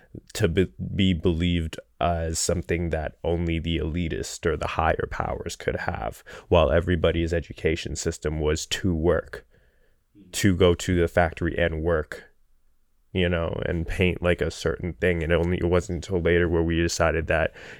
to be, be believed as something that only the elitist or the higher powers could have, while everybody's education system was to work, to go to the factory and work, you know, and paint like a certain thing. And it only it wasn't until later where we decided that